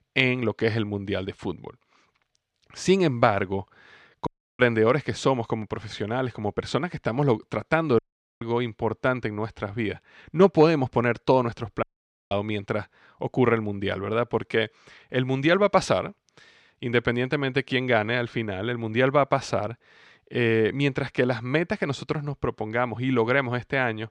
en lo que es el Mundial de Fútbol. Sin embargo como emprendedores que somos, como profesionales, como personas que estamos lo- tratando de algo importante en nuestras vidas. No podemos poner todos nuestros planes lado mientras ocurre el Mundial, ¿verdad? Porque el Mundial va a pasar, independientemente de quién gane al final, el Mundial va a pasar eh, mientras que las metas que nosotros nos propongamos y logremos este año